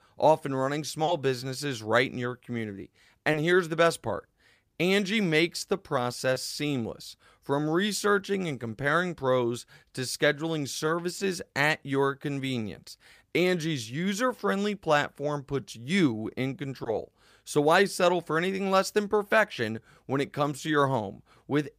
often running small businesses right in your community. And here's the best part. Angie makes the process seamless, from researching and comparing pros to scheduling services at your convenience. Angie's user friendly platform puts you in control. So why settle for anything less than perfection when it comes to your home? With